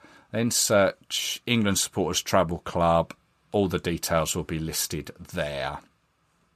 then search England Supporters Travel Club. All the details will be listed there.